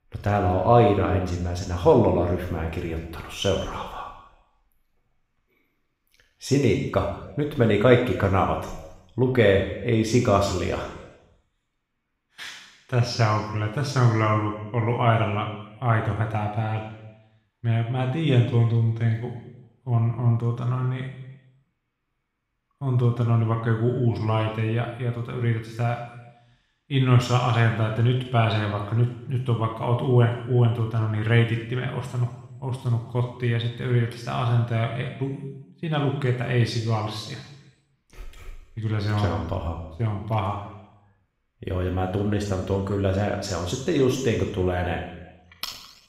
No, täällä on Aira ensimmäisenä Hollola-ryhmään kirjoittanut seuraavaa. Sinikka, nyt meni kaikki kanavat. Lukee, ei sigaslia. Tässä on kyllä, tässä on kyllä ollut, ollut Airalla aito hätää päällä. Mä, mä tiedän tuon tunteen, kun on, on tuota, noin, on tuota noin, vaikka joku uusi laite ja, ja tuota, yrität sitä innoissa asentaa, että nyt pääsee vaikka, nyt, nyt on vaikka olet uuden, uuden niin ostanut, ostanut, kotiin ja sitten yrität sitä asentaa ja ei, lu, siinä lukee, että ei sigalssia. Kyllä se on, se on paha. Se on paha. Joo, ja mä tunnistan tuon kyllä, se, se on sitten justiin, kun tulee, ne,